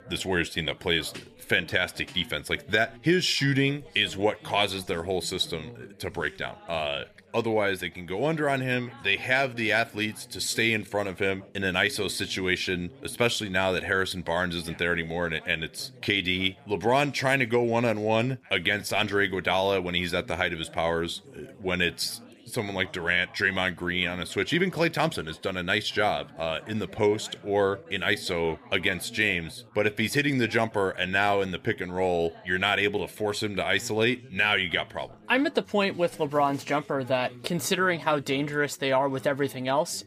this warriors team that plays fantastic defense like that his shooting is what causes their whole system to break down uh otherwise they can go under on him they have the athletes to stay in front of him in an iso situation especially now that harrison barnes isn't there anymore and, it, and it's k AD. LeBron trying to go one on one against Andre Guadala when he's at the height of his powers, when it's Someone like Durant, Draymond Green on a switch. Even Clay Thompson has done a nice job uh, in the post or in ISO against James. But if he's hitting the jumper and now in the pick and roll, you're not able to force him to isolate. Now you got problems. I'm at the point with LeBron's jumper that, considering how dangerous they are with everything else,